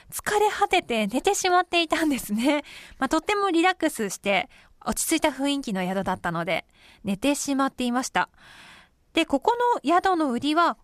疲れ果てて寝てしまっていたんですね。まあ、とってもリラックスして、落ち着いた雰囲気の宿だったので、寝てしまっていました。で、ここの宿の売りは